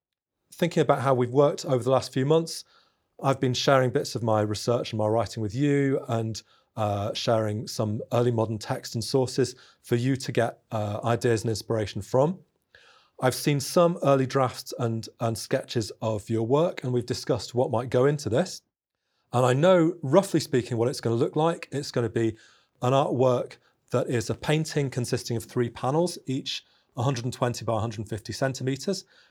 Thinking about how we've worked over the last few months, I've been sharing bits of my research and my writing with you and. Uh, sharing some early modern texts and sources for you to get uh, ideas and inspiration from. I've seen some early drafts and, and sketches of your work, and we've discussed what might go into this. And I know, roughly speaking, what it's going to look like. It's going to be an artwork that is a painting consisting of three panels, each 120 by 150 centimetres.